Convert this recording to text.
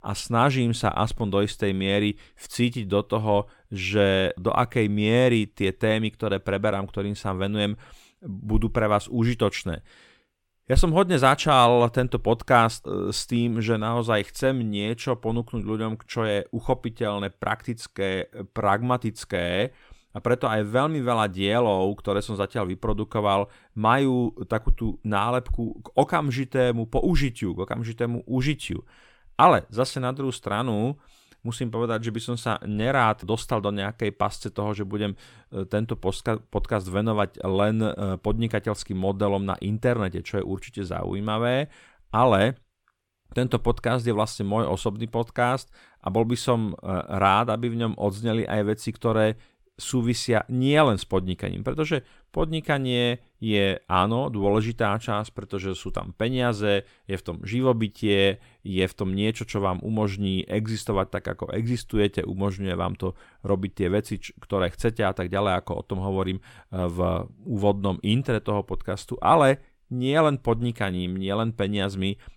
a snažím sa aspoň do istej miery vcítiť do toho, že do akej miery tie témy, ktoré preberám, ktorým sa venujem, budú pre vás užitočné. Ja som hodne začal tento podcast s tým, že naozaj chcem niečo ponúknuť ľuďom, čo je uchopiteľné, praktické, pragmatické a preto aj veľmi veľa dielov, ktoré som zatiaľ vyprodukoval, majú takú tú nálepku k okamžitému použitiu, k okamžitému užitiu. Ale zase na druhú stranu musím povedať, že by som sa nerád dostal do nejakej pasce toho, že budem tento podcast venovať len podnikateľským modelom na internete, čo je určite zaujímavé, ale... Tento podcast je vlastne môj osobný podcast a bol by som rád, aby v ňom odzneli aj veci, ktoré súvisia nielen s podnikaním, pretože podnikanie je áno dôležitá časť, pretože sú tam peniaze, je v tom živobytie, je v tom niečo, čo vám umožní existovať tak, ako existujete, umožňuje vám to robiť tie veci, čo, ktoré chcete a tak ďalej, ako o tom hovorím v úvodnom intre toho podcastu, ale nie len podnikaním, nie len peniazmi